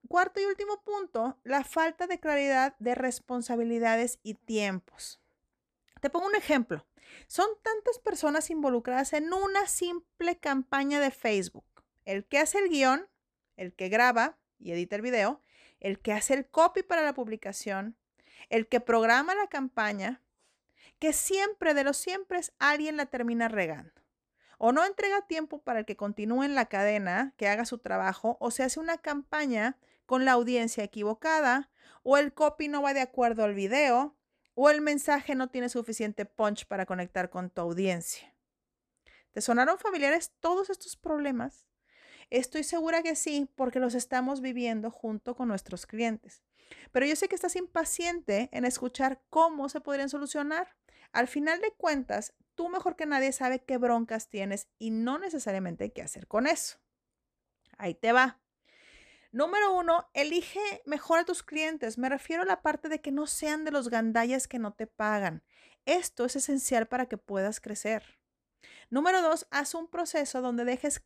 cuarto y último punto, la falta de claridad de responsabilidades y tiempos. Te pongo un ejemplo. Son tantas personas involucradas en una simple campaña de Facebook. El que hace el guión, el que graba y edita el video, el que hace el copy para la publicación, el que programa la campaña, que siempre de los siempre alguien la termina regando. O no entrega tiempo para el que continúe en la cadena, que haga su trabajo, o se hace una campaña con la audiencia equivocada, o el copy no va de acuerdo al video. O el mensaje no tiene suficiente punch para conectar con tu audiencia. ¿Te sonaron familiares todos estos problemas? Estoy segura que sí, porque los estamos viviendo junto con nuestros clientes. Pero yo sé que estás impaciente en escuchar cómo se podrían solucionar. Al final de cuentas, tú mejor que nadie sabe qué broncas tienes y no necesariamente hay qué hacer con eso. Ahí te va. Número uno, elige mejor a tus clientes. Me refiero a la parte de que no sean de los gandallas que no te pagan. Esto es esencial para que puedas crecer. Número dos, haz un proceso donde dejes